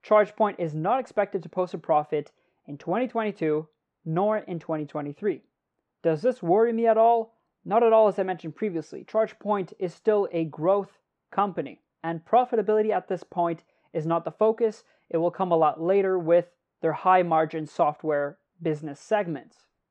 ChargePoint is not expected to post a profit in 2022 nor in 2023. Does this worry me at all? Not at all, as I mentioned previously. ChargePoint is still a growth company, and profitability at this point is not the focus. It will come a lot later with their high margin software business segments.